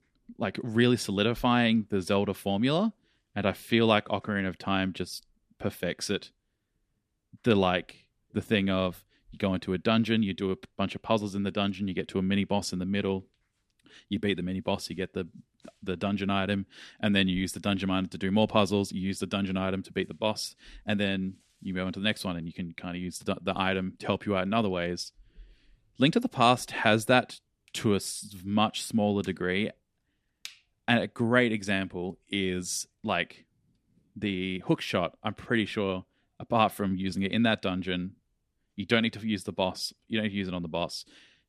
like really solidifying the Zelda formula, and I feel like Ocarina of Time just perfects it. The like the thing of you go into a dungeon, you do a bunch of puzzles in the dungeon, you get to a mini boss in the middle, you beat the mini boss, you get the the dungeon item, and then you use the dungeon item to do more puzzles. You use the dungeon item to beat the boss, and then. You move on to the next one, and you can kind of use the item to help you out in other ways. Link to the past has that to a much smaller degree, and a great example is like the hookshot. I'm pretty sure, apart from using it in that dungeon, you don't need to use the boss. You don't need to use it on the boss.